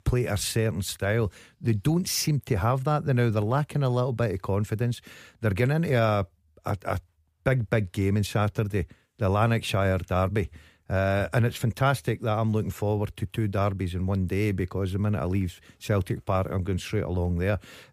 play a certain style. They don't seem to have that. They know they're lacking a little bit of confidence. They're getting into a, a, a big big game on Saturday. The Lanarkshire Derby, uh, and it's fantastic that I'm looking forward to two derbies in one day. Because the minute I leave Celtic Park, I'm going straight along there.